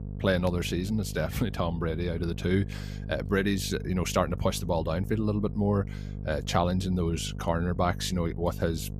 play another season it's definitely Tom Brady out of the two uh, Brady's you know starting to push the ball downfield a little bit more uh, challenging those cornerbacks you know with his